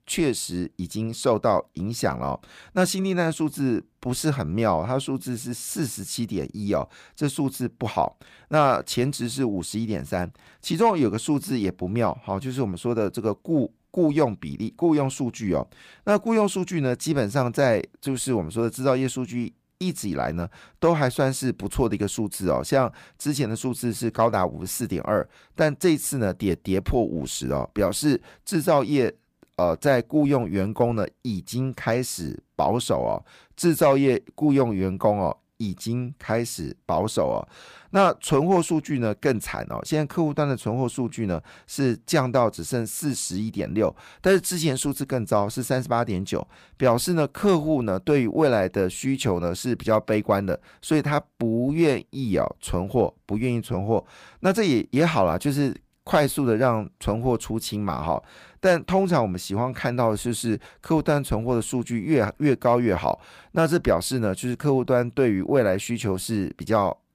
确实已经受到影响了、哦。那新订单数字。不是很妙，它数字是四十七点一哦，这数字不好。那前值是五十一点三，其中有个数字也不妙，好、哦，就是我们说的这个雇雇佣比例、雇佣数据哦。那雇佣数据呢，基本上在就是我们说的制造业数据一直以来呢，都还算是不错的一个数字哦。像之前的数字是高达五十四点二，但这次呢跌跌破五十哦，表示制造业。呃，在雇佣员工呢，已经开始保守哦。制造业雇佣员工哦，已经开始保守哦。那存货数据呢更惨哦。现在客户端的存货数据呢是降到只剩四十一点六，但是之前数字更糟是三十八点九，表示呢客户呢对于未来的需求呢是比较悲观的，所以他不愿意哦，存货，不愿意存货。那这也也好了，就是。快速的让存货出清嘛，哈，但通常我们喜欢看到的就是客户端存货的数据越越高越好，那这表示呢，就是客户端对于未来需求是比较